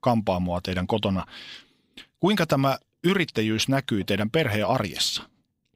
kampaamoa teidän kotona. Kuinka tämä yrittäjyys näkyy teidän perheen arjessa?